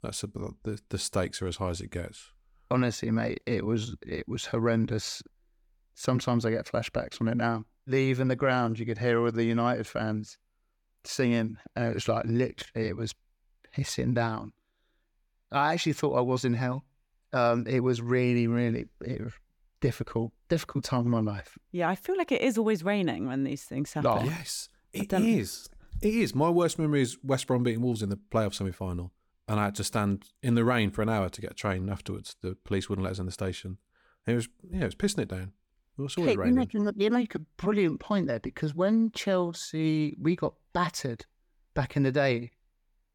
That's a, the, the stakes are as high as it gets. Honestly, mate, it was it was horrendous. Sometimes I get flashbacks on it now. Leaving the ground, you could hear all the United fans singing, and it was like literally it was pissing down. I actually thought I was in hell. Um, it was really, really it was difficult, difficult time in my life. Yeah, I feel like it is always raining when these things happen. Oh yes, I it is. Think. It is. My worst memory is West Brom beating Wolves in the playoff semi-final, and I had to stand in the rain for an hour to get a train. And afterwards, the police wouldn't let us in the station. And it was yeah, it was pissing it down. It was okay, always raining. You make a brilliant point there because when Chelsea we got battered back in the day